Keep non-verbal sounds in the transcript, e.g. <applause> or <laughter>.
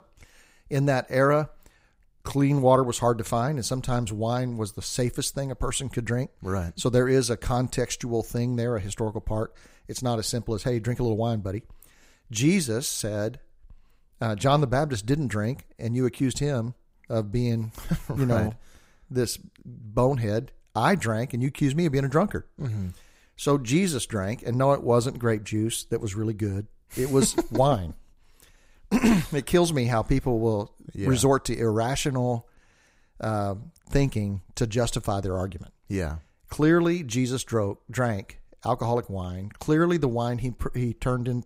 In that era, clean water was hard to find, and sometimes wine was the safest thing a person could drink. Right. So there is a contextual thing there, a historical part. It's not as simple as, hey, drink a little wine, buddy. Jesus said, uh, John the Baptist didn't drink, and you accused him of being you know <laughs> right. this bonehead i drank and you accuse me of being a drunkard mm-hmm. so jesus drank and no it wasn't grape juice that was really good it was <laughs> wine <clears throat> it kills me how people will yeah. resort to irrational uh thinking to justify their argument yeah clearly jesus drove drank alcoholic wine clearly the wine he, pr- he turned in